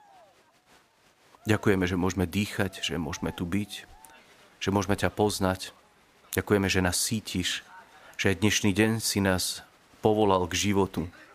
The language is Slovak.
Ďakujeme, že môžeme dýchať, že môžeme tu byť, že môžeme ťa poznať. Ďakujeme, že nás sítiš, že aj dnešný deň si nás povolal k životu.